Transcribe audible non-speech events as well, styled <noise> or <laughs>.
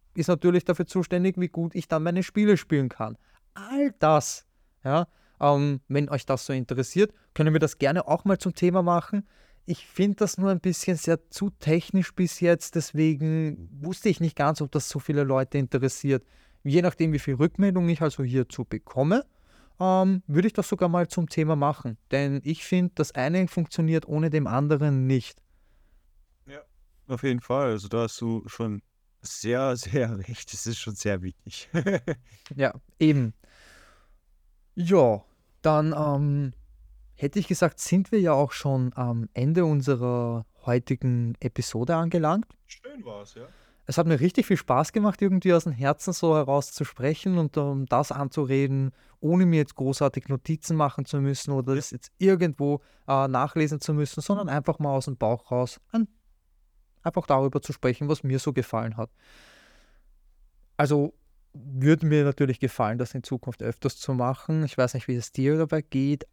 ja. ist natürlich dafür zuständig, wie gut ich dann meine Spiele spielen kann. All das ja um, wenn euch das so interessiert, können wir das gerne auch mal zum Thema machen. Ich finde das nur ein bisschen sehr zu technisch bis jetzt, deswegen wusste ich nicht ganz, ob das so viele Leute interessiert. je nachdem wie viel Rückmeldung ich also hierzu bekomme, um, würde ich das sogar mal zum Thema machen. Denn ich finde, das eine funktioniert ohne dem anderen nicht. Ja, auf jeden Fall. Also da hast du schon sehr, sehr recht. Das ist schon sehr wichtig. <laughs> ja, eben. Ja, dann ähm, hätte ich gesagt, sind wir ja auch schon am Ende unserer heutigen Episode angelangt. Schön war es, ja. Es hat mir richtig viel Spaß gemacht, irgendwie aus dem Herzen so herauszusprechen und um das anzureden, ohne mir jetzt großartig Notizen machen zu müssen oder das jetzt irgendwo äh, nachlesen zu müssen, sondern einfach mal aus dem Bauch raus, einfach darüber zu sprechen, was mir so gefallen hat. Also... Würde mir natürlich gefallen, das in Zukunft öfters zu machen. Ich weiß nicht, wie es dir dabei geht,